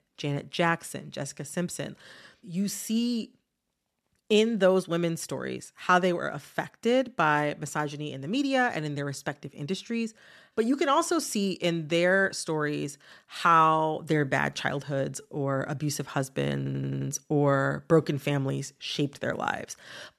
Janet Jackson, Jessica Simpson. You see, in those women's stories, how they were affected by misogyny in the media and in their respective industries. But you can also see in their stories how their bad childhoods or abusive husbands or broken families shaped their lives.